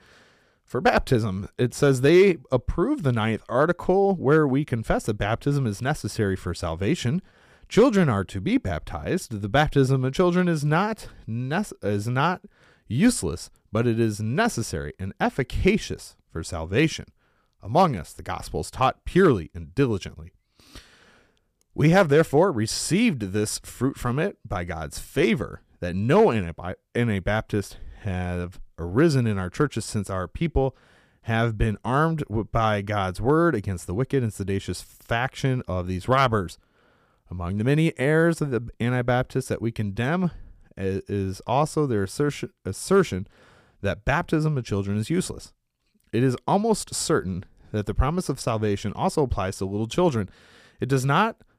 For baptism, it says they approve the ninth article where we confess that baptism is necessary for salvation. Children are to be baptized. The baptism of children is not, nece- is not useless, but it is necessary and efficacious for salvation. Among us, the gospel is taught purely and diligently. We have therefore received this fruit from it by God's favor that no Anab- anabaptists have arisen in our churches since our people have been armed by god's word against the wicked and sedacious faction of these robbers. among the many errors of the anabaptists that we condemn is also their assertion, assertion that baptism of children is useless. it is almost certain that the promise of salvation also applies to little children. it does not